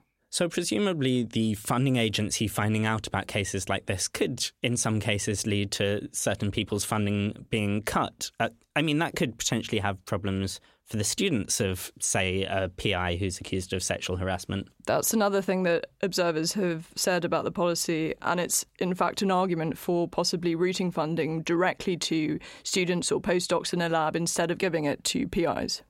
So, presumably, the funding agency finding out about cases like this could, in some cases, lead to certain people's funding being cut. Uh, I mean, that could potentially have problems for the students of, say, a PI who's accused of sexual harassment. That's another thing that observers have said about the policy. And it's, in fact, an argument for possibly routing funding directly to students or postdocs in a lab instead of giving it to PIs.